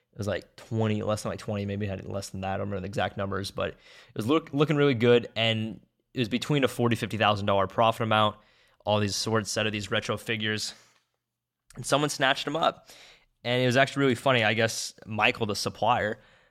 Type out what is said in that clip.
it was like twenty, less than like twenty, maybe had less than that. I don't remember the exact numbers, but it was look, looking really good and it was between a forty, 000, fifty thousand dollar profit amount, all these swords set of these retro figures. And Someone snatched him up, and it was actually really funny. I guess Michael, the supplier,